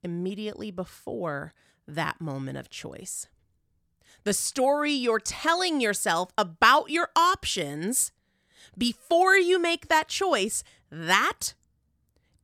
immediately before that moment of choice. The story you're telling yourself about your options. Before you make that choice, that